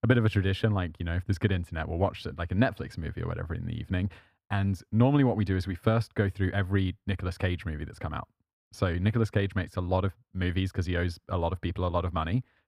a bit of a tradition. Like, you know, if there's good internet, we'll watch it, like a Netflix movie or whatever in the evening. And normally, what we do is we first go through every Nicholas Cage movie that's come out. So Nicholas Cage makes a lot of movies because he owes a lot of people a lot of money,